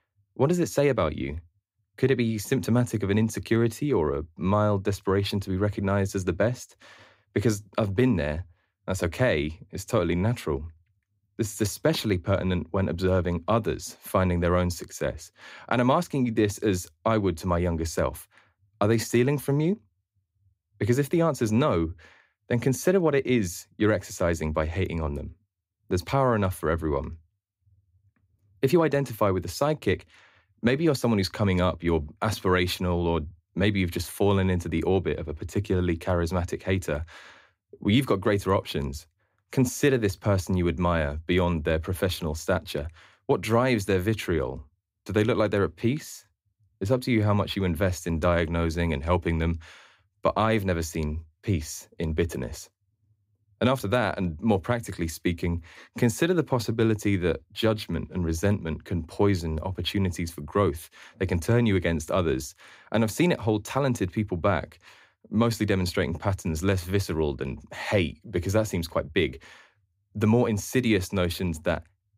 What does it say about you? Could it be symptomatic of an insecurity or a mild desperation to be recognized as the best? Because I've been there. That's okay. It's totally natural. This is especially pertinent when observing others finding their own success. And I'm asking you this as I would to my younger self Are they stealing from you? Because if the answer is no, then consider what it is you're exercising by hating on them. There's power enough for everyone. If you identify with a sidekick, maybe you're someone who's coming up, you're aspirational, or maybe you've just fallen into the orbit of a particularly charismatic hater. Well, you've got greater options. Consider this person you admire beyond their professional stature. What drives their vitriol? Do they look like they're at peace? It's up to you how much you invest in diagnosing and helping them, but I've never seen. Peace in bitterness. And after that, and more practically speaking, consider the possibility that judgment and resentment can poison opportunities for growth. They can turn you against others. And I've seen it hold talented people back, mostly demonstrating patterns less visceral than hate, because that seems quite big. The more insidious notions that